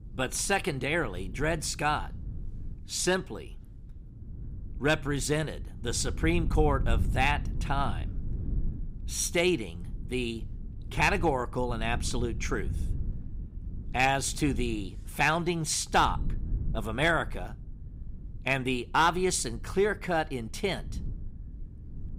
But secondarily, Dred Scott simply represented the Supreme Court of that time. Stating the categorical and absolute truth as to the founding stock of America and the obvious and clear cut intent